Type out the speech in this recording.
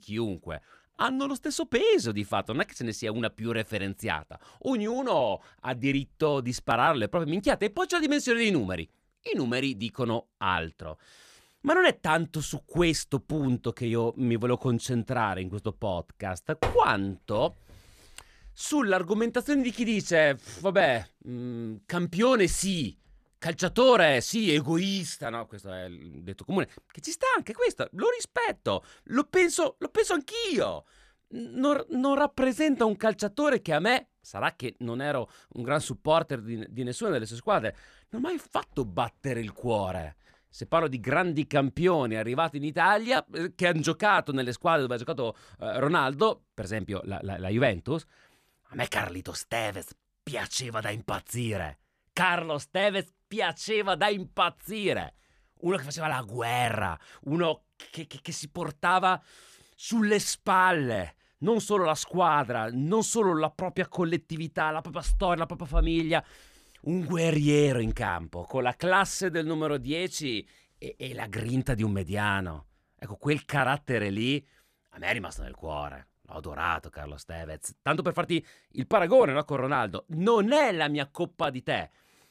chiunque, hanno lo stesso peso di fatto, non è che ce ne sia una più referenziata. Ognuno ha diritto di sparare le proprie minchiate e poi c'è la dimensione dei numeri. I numeri dicono altro. Ma non è tanto su questo punto che io mi volevo concentrare in questo podcast, quanto... Sull'argomentazione di chi dice: Vabbè, mh, campione sì, calciatore sì, egoista, no? Questo è il detto comune: che ci sta anche, questo lo rispetto, lo penso, lo penso anch'io. N- non rappresenta un calciatore che a me, sarà che non ero un gran supporter di, n- di nessuna delle sue squadre, mi ha mai fatto battere il cuore. Se parlo di grandi campioni arrivati in Italia, eh, che hanno giocato nelle squadre dove ha giocato eh, Ronaldo, per esempio la, la, la Juventus. A me Carlito Steves piaceva da impazzire. Carlo Steves piaceva da impazzire. Uno che faceva la guerra, uno che, che, che si portava sulle spalle, non solo la squadra, non solo la propria collettività, la propria storia, la propria famiglia. Un guerriero in campo con la classe del numero 10 e, e la grinta di un mediano. Ecco, quel carattere lì a me è rimasto nel cuore. L'ho adorato Carlo Stevez, tanto per farti il paragone no, con Ronaldo. Non è la mia coppa di te,